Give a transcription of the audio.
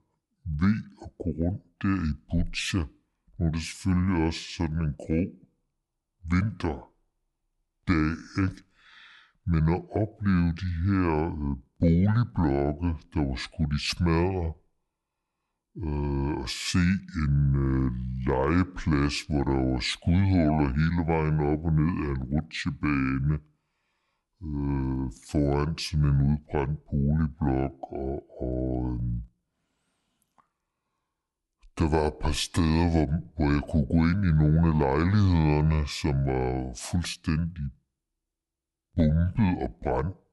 ved at gå rundt der i Butcha. Nu er det selvfølgelig også sådan en grå vinterdag, ikke? Men at opleve de her øh, boligblokke, der var skudt de i smadre, og øh, se en øh, legeplads, hvor der var skudhuller hele vejen op og ned af en rutsjebane, øh, foran sådan en udbrændt boligblok, og, og øh, der var et par steder, hvor, hvor jeg kunne gå ind i nogle af lejlighederne, som var fuldstændig bumpet og brændt